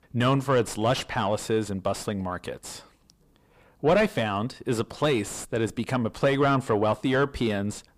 known for its lush palaces and bustling markets. What I found is a place that has become a playground for wealthy Europeans,